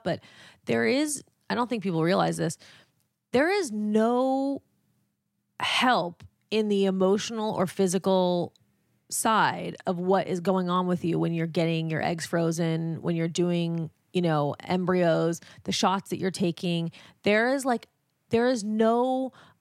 but there is. I don't think people realize this. There is no help in the emotional or physical side of what is going on with you when you're getting your eggs frozen, when you're doing. You know, embryos, the shots that you're taking, there is like, there is no